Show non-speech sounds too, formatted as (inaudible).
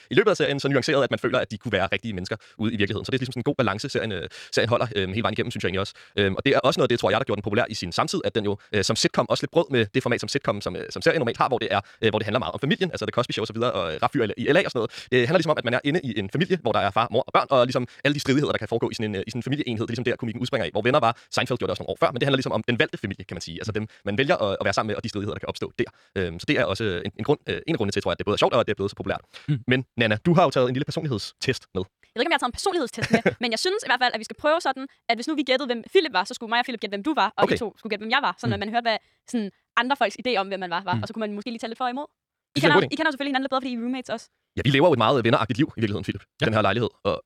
i løbet af serien så nuanceret, at man føler, at de kunne være rigtige mennesker ude i virkeligheden. Så det er ligesom sådan en god balance, serien, serien holder øh, hele vejen igennem, synes jeg egentlig også. Øhm, og det er også noget af det tror jeg der gjorde den populær i sin samtid at den jo øh, som sitcom også lidt brød med det format som setkom som øh, som serien normalt har hvor det er øh, hvor det handler meget om familien altså det og så videre og øh, rap Fyr i LA og sådan noget det handler ligesom om at man er inde i en familie hvor der er far mor og børn og ligesom alle de stridigheder der kan foregå i sådan en øh, i sådan en familieenhed det er ligesom der komikken udspringer af hvor venner var Seinfeld gjorde det også nogle år før men det handler ligesom om den valgte familie kan man sige. Altså mm. dem, man vælger at, at være sammen med, og de stridigheder, der kan opstå der. Øhm, så det er også en, en grund øh, en af grundene til, tror jeg, at det både er sjovt, og at det er blevet så populært. Mm. Men Nana, du har jo taget en lille personlighedstest med. Jeg ved ikke, om jeg har taget en personlighedstest med, (laughs) men jeg synes i hvert fald, at vi skal prøve sådan, at hvis nu vi gættede, hvem Philip var, så skulle mig og Philip gætte, hvem du var, og okay. I to skulle gætte, hvem jeg var. Sådan, mm. at man hørte, hvad... Sådan, andre folks idé om hvem man var, var, mm. og så kunne man måske lige tale lidt for og imod. I kender, også, I kender jo selvfølgelig hinanden lidt bedre, fordi I er roommates også. Ja, vi lever jo et meget venneragtigt liv i virkeligheden, Philip, ja. i den her lejlighed, og